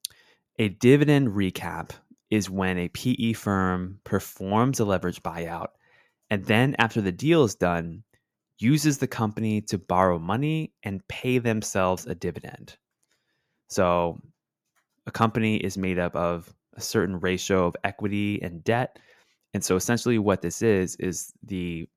A dividend recap is when a PE firm performs a leverage buyout and then after the deal is done uses the company to borrow money and pay themselves a dividend so a company is made up of a certain ratio of equity and debt and so essentially what this is is the